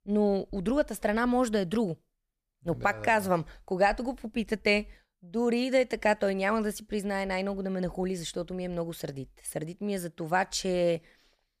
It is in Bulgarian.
Но от другата страна може да е друго. Но да. пак казвам, когато го попитате, дори да е така, той няма да си признае най-много да ме нахули, защото ми е много сърдит. Сърдит ми е за това, че,